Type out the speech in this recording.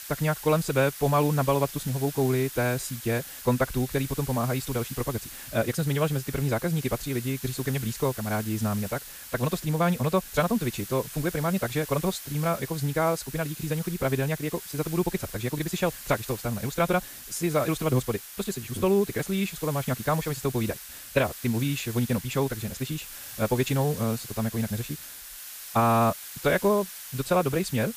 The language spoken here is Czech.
tak nějak kolem sebe pomalu nabalovat tu sněhovou kouli té sítě kontaktů, který potom pomáhají s tou další propagací. Jak jsem zmiňoval, že mezi ty první zákazníky patří lidi, kteří jsou ke mně blízko, kamarádi, známí a tak, tak ono to streamování, ono to třeba na tom Twitchi, to funguje primárně tak, že kolem toho streamera jako vzniká skupina lidí, kteří za ním chodí pravidelně a kteří jako si za to budou pokycat. Takže jako kdyby si šel, třeba když to stáhnu na ilustrátora, si zailustrovat do hospody. Prostě sedíš u stolu, ty kreslíš, s kolem máš nějaký kámoš a oni se s tebou povídají. Teda ty mluvíš, oni tě jenom píšou, takže neslyšíš. Po většinou se to tam jako jinak neřeší. A to je jako docela dobrý směr